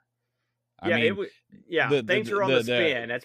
I mean, it was, yeah the, things the, are on the, the spin, the,